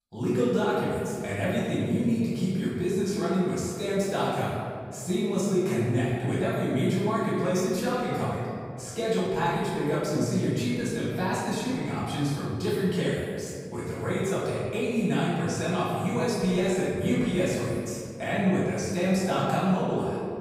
legal documents, and everything you need to keep your business running with Stamps.com. Seamlessly connect with every major marketplace and shopping cart. Schedule package pickups and see your cheapest and fastest shipping options from different carriers, with rates up to 89% off USPS and UPS rates, and with the Stamps.com mobile app.